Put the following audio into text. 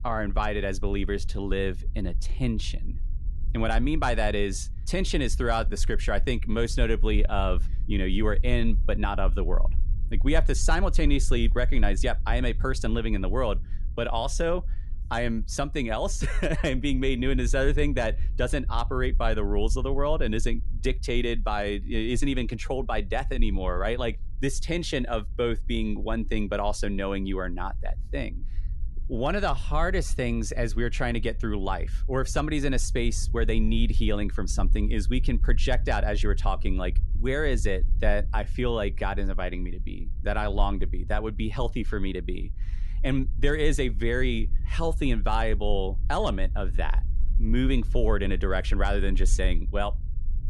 are invited as believers to live in attention. And what I mean by that is, tension is throughout the scripture. I think most notably of, you know, you are in but not of the world. Like we have to simultaneously recognize, yep, I am a person living in the world, but also I am something else. I'm being made new in this other thing that doesn't operate by the rules of the world and isn't dictated by, isn't even controlled by death anymore, right? Like this tension of both being one thing, but also knowing you are not that thing. One of the hardest things as we're trying to get through life, or if somebody's in a space where they need healing from something, is we can project out, as you were talking, like, where is it that I feel like God is inviting me to be, that I long to be, that would be healthy for me to be. And there is a very healthy and viable element of that moving forward in a direction rather than just saying, well,